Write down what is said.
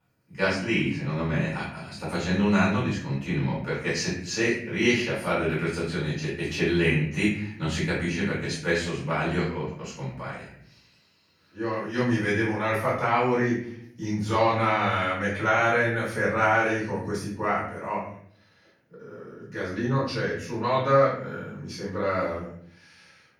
Gasly, secondo me, a, a, sta facendo un anno di scontinuo. Perché se, se riesce a fare delle prestazioni ecce, eccellenti, non si capisce perché spesso sbaglio o, o scompaia. Io, io mi vedevo un Alfa Tauri in zona McLaren, Ferrari, con questi qua. Però eh, Gasly non c'è. Tsunoda eh, mi sembra.